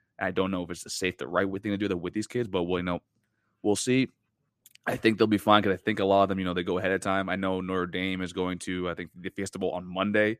I don't know if it's the safe, the right thing to do that with these kids. But we'll, you know, we'll see. I think they'll be fine because I think a lot of them, you know, they go ahead of time. I know Notre Dame is going to, I think, the festival on Monday,